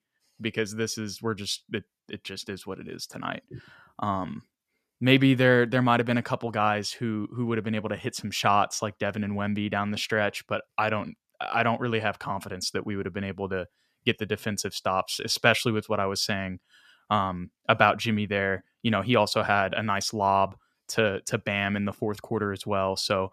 because this is we're just it. It just is what it is tonight." Maybe there there might have been a couple guys who who would have been able to hit some shots like Devin and Wemby down the stretch, but I don't I don't really have confidence that we would have been able to get the defensive stops, especially with what I was saying um, about Jimmy. There, you know, he also had a nice lob to to Bam in the fourth quarter as well. So yeah.